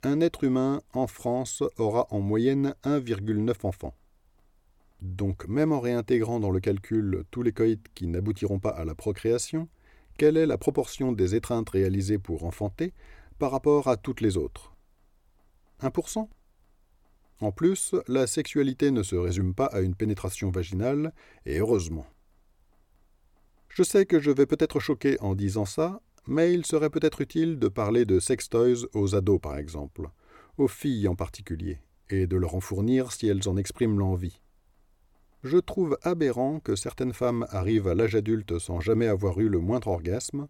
Un être humain en France aura en moyenne 1,9 enfants. Donc, même en réintégrant dans le calcul tous les coïtes qui n'aboutiront pas à la procréation, quelle est la proportion des étreintes réalisées pour enfanter par rapport à toutes les autres 1% En plus, la sexualité ne se résume pas à une pénétration vaginale et heureusement je sais que je vais peut-être choquer en disant ça, mais il serait peut-être utile de parler de sex toys aux ados par exemple, aux filles en particulier et de leur en fournir si elles en expriment l'envie. Je trouve aberrant que certaines femmes arrivent à l'âge adulte sans jamais avoir eu le moindre orgasme,